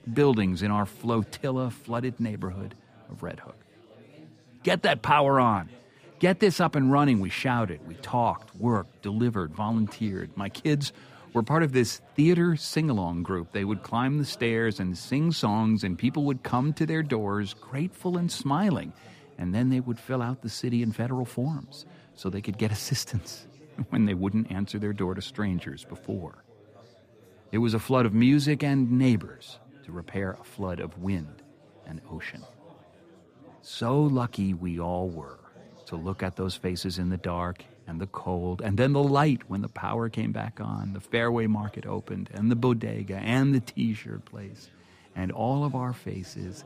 buildings in our flotilla flooded neighborhood of Red Hook. Get that power on. Get this up and running. We shouted. We talked, worked, delivered, volunteered. My kids were part of this theater sing along group. They would climb the stairs and sing songs, and people would come to their doors grateful and smiling. And then they would fill out the city and federal forms so they could get assistance. When they wouldn't answer their door to strangers before. It was a flood of music and neighbors to repair a flood of wind and ocean. So lucky we all were to look at those faces in the dark and the cold, and then the light when the power came back on, the fairway market opened, and the bodega, and the t shirt place, and all of our faces